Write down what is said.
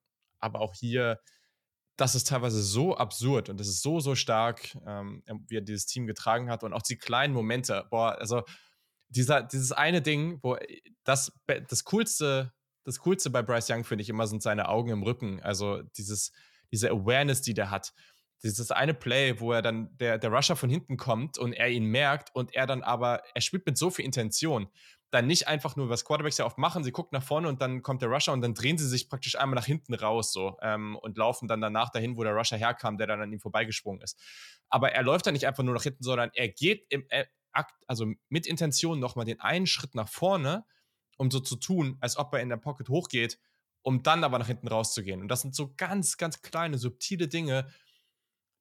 aber auch hier, das ist teilweise so absurd und das ist so, so stark, ähm, wie er dieses Team getragen hat und auch die kleinen Momente, boah, also. Dieser, dieses eine Ding, wo das, das Coolste, das Coolste bei Bryce Young, finde ich, immer sind seine Augen im Rücken. Also dieses, diese Awareness, die der hat. Dieses eine Play, wo er dann, der, der Rusher von hinten kommt und er ihn merkt und er dann aber, er spielt mit so viel Intention, dann nicht einfach nur, was Quarterbacks ja oft machen, sie guckt nach vorne und dann kommt der Rusher und dann drehen sie sich praktisch einmal nach hinten raus so ähm, und laufen dann danach dahin, wo der Rusher herkam, der dann an ihm vorbeigesprungen ist. Aber er läuft dann nicht einfach nur nach hinten, sondern er geht im. Er, also mit Intention nochmal den einen Schritt nach vorne, um so zu tun, als ob er in der Pocket hochgeht, um dann aber nach hinten rauszugehen. Und das sind so ganz, ganz kleine, subtile Dinge,